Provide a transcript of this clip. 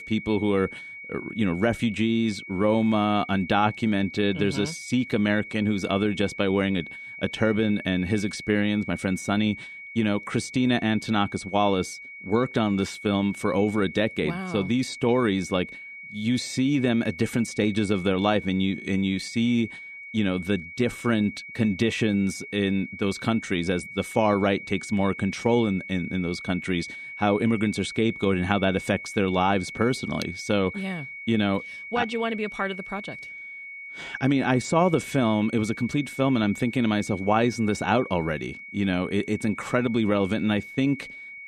people who are. You know, refugees, Roma, undocumented. Mm-hmm. There's a Sikh American who's other just by wearing a, a turban. And his experience, my friend Sonny, you know, Christina Antonakis Wallace worked on this film for over a decade. Wow. So these stories like you see them at different stages of their life and you and you see. You know, the different conditions in those countries as the far right takes more control in in, in those countries, how immigrants are scapegoated and how that affects their lives personally. So, yeah. you know, why do you want to be a part of the project? I mean, I saw the film. It was a complete film. And I'm thinking to myself, why isn't this out already? You know, it, it's incredibly relevant. And I think